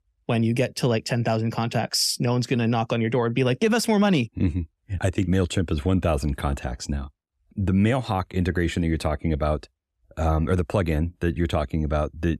when you get to like 10,000 contacts, no one's going to knock on your door and be like, give us more money. Mm-hmm. I think MailChimp is 1,000 contacts now. The Mailhawk integration that you're talking about, um, or the plugin that you're talking about that